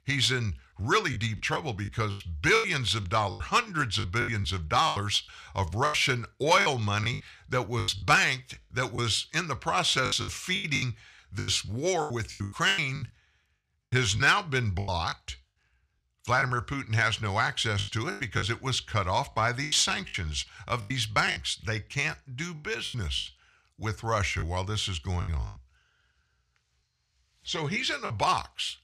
he's in really deep trouble because billions of dollars, hundreds of billions of dollars of Russian oil money that was banked, that was in the process of feeding. This war with Ukraine has now been blocked. Vladimir Putin has no access to it because it was cut off by these sanctions of these banks. They can't do business with Russia while this is going on. So he's in a box,